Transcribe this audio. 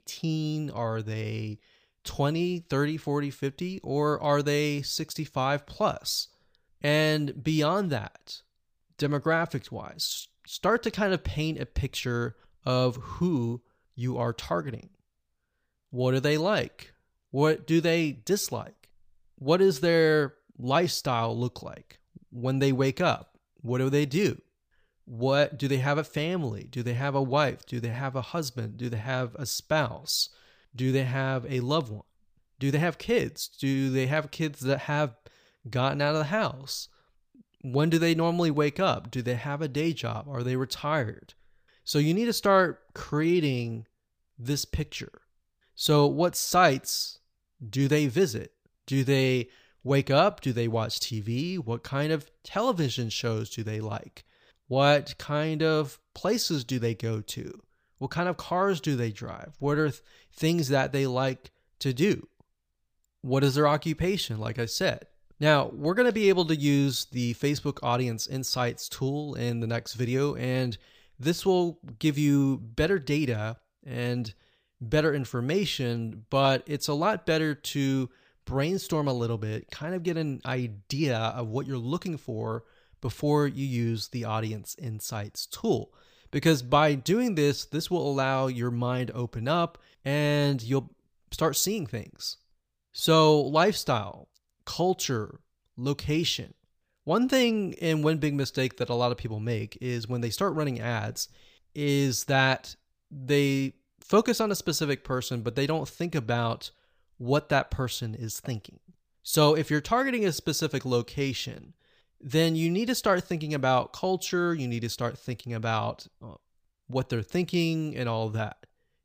Are they 20, 30, 40, 50? Or are they 65 plus? And beyond that, demographics wise, start to kind of paint a picture of who you are targeting. What do they like? What do they dislike? What is their lifestyle look like when they wake up? What do they do? What? Do they have a family? Do they have a wife? Do they have a husband? Do they have a spouse? Do they have a loved one? Do they have kids? Do they have kids that have gotten out of the house? When do they normally wake up? Do they have a day job? Are they retired? So, you need to start creating this picture. So, what sites do they visit? Do they wake up? Do they watch TV? What kind of television shows do they like? What kind of places do they go to? What kind of cars do they drive? What are th- things that they like to do? What is their occupation? Like I said. Now, we're going to be able to use the Facebook Audience Insights tool in the next video and this will give you better data and better information, but it's a lot better to brainstorm a little bit, kind of get an idea of what you're looking for before you use the Audience Insights tool. Because by doing this, this will allow your mind open up and you'll start seeing things. So, lifestyle Culture, location. One thing and one big mistake that a lot of people make is when they start running ads is that they focus on a specific person, but they don't think about what that person is thinking. So if you're targeting a specific location, then you need to start thinking about culture, you need to start thinking about what they're thinking, and all that.